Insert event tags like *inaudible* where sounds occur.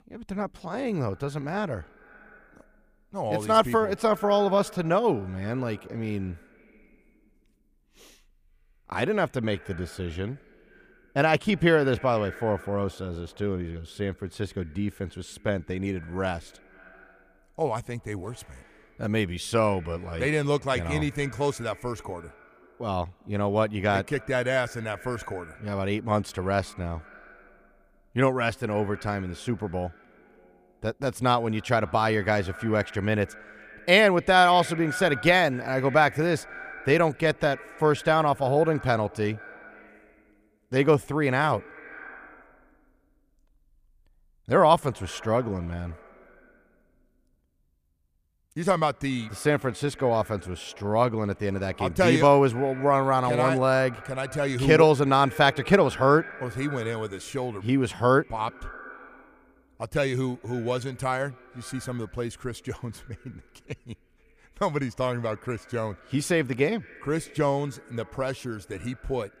yeah but they're not playing though it doesn't matter no, all it's not people. for it's not for all of us to know, man. Like I mean, I didn't have to make the decision, and I keep hearing this. By the way, four hundred four zero says this too, and goes, "San Francisco defense was spent; they needed rest." Oh, I think they were spent. That maybe so, but like they didn't look like anything know. close to that first quarter. Well, you know what? You got they kicked that ass in that first quarter. Yeah, about eight months to rest now. You don't rest in overtime in the Super Bowl. That, that's not when you try to buy your guys a few extra minutes. And with that also being said, again, and I go back to this, they don't get that first down off a holding penalty. They go three and out. Their offense was struggling, man. You're talking about the... The San Francisco offense was struggling at the end of that game. Debo you, was running around on I, one leg. Can I tell you Kittle's who... Kittle's a non-factor. Kittle was hurt. Well, he went in with his shoulder. He was hurt. Popped. I'll tell you who who wasn't tired. You see some of the plays Chris Jones *laughs* made in the game. *laughs* Nobody's talking about Chris Jones. He saved the game. Chris Jones and the pressures that he put